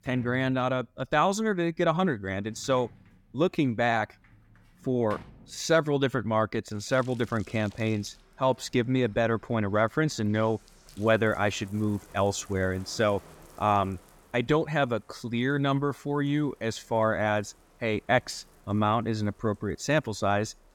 ten grand out of a thousand, or did it get hundred grand? And so, looking back for several different markets and several different campaigns helps give me a better point of reference and know whether I should move elsewhere. And so, um, I don't have a clear number for you as far as hey, X amount is an appropriate sample size